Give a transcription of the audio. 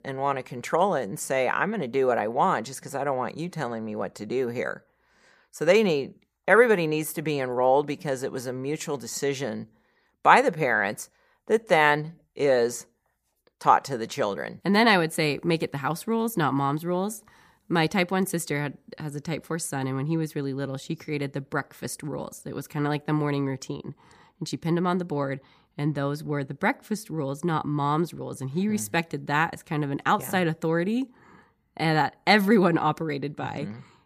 and want to control it and say I'm going to do what I want just because I don't want you telling me what to do here so they need everybody needs to be enrolled because it was a mutual decision by the parents that then is Taught to the children, and then I would say, make it the house rules, not mom's rules. My type one sister had, has a type four son, and when he was really little, she created the breakfast rules. It was kind of like the morning routine, and she pinned them on the board, and those were the breakfast rules, not mom's rules. And he mm-hmm. respected that as kind of an outside yeah. authority, and that everyone operated by,